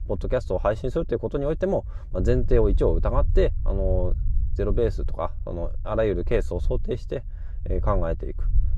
ポッドキャストを配信するということにおいても前提を一応疑ってあのゼロベースとかあ,のあらゆるケースを想定して考えていく